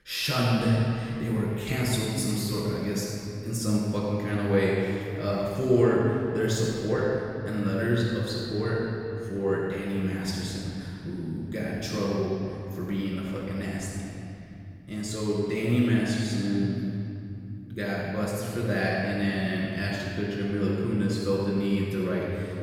shunned. They were canceled some sort, I guess, in some fucking kind of way, uh, for their support. And letters of support for Danny Masterson, who got in trouble for being a fucking nasty, and so Danny Masterson got busted for that. And then Ashton Kutcher, Mila Kunis felt the need to write